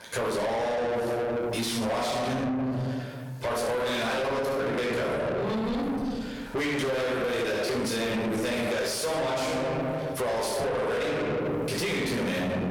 covers all of Eastern Washington, parts of Oregon and Idaho. That's a pretty big cover. Mm-hmm. We enjoy everybody that tunes in. We thank you guys so much for all the support already. Continue to tune in.